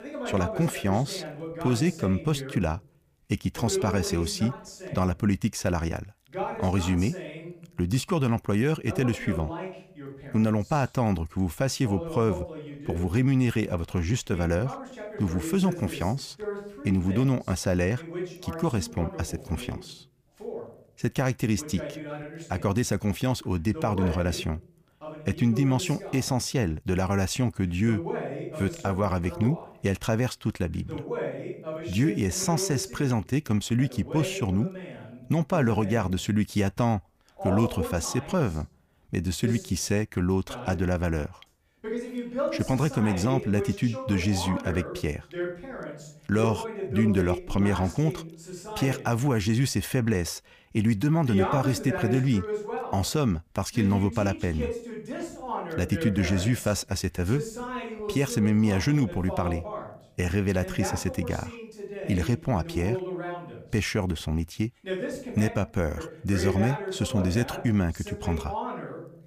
sur la confiance posée comme postulat et qui transparaissait aussi dans la politique salariale. En résumé, le discours de l'employeur était le suivant. Nous n'allons pas attendre que vous fassiez vos preuves pour vous rémunérer à votre juste valeur, nous vous faisons confiance et nous vous donnons un salaire qui correspond à cette confiance. Cette caractéristique, accorder sa confiance au départ d'une relation, est une dimension essentielle de la relation que Dieu veut avoir avec nous et elle traverse toute la Bible. Dieu y est sans cesse présenté comme celui qui pose sur nous non pas le regard de celui qui attend que l'autre fasse ses preuves, mais de celui qui sait que l'autre a de la valeur. Je prendrai comme exemple l'attitude de Jésus avec Pierre. Lors d'une de leurs premières rencontres, Pierre avoue à Jésus ses faiblesses et lui demande de ne pas rester près de lui, en somme parce qu'il n'en vaut pas la peine. L'attitude de Jésus face à cet aveu, Pierre s'est même mis à genoux pour lui parler, est révélatrice à cet égard. Il répond à Pierre, pêcheur de son métier, N'aie pas peur, désormais, ce sont des êtres humains que tu prendras.